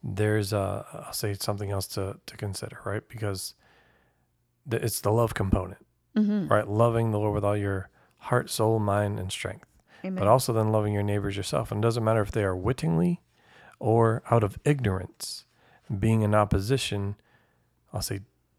there's uh, I'll say something else to to consider, right? Because the, it's the love component, mm-hmm. right? Loving the Lord with all your heart soul mind and strength amen. but also then loving your neighbors yourself and it doesn't matter if they are wittingly or out of ignorance being in opposition i'll say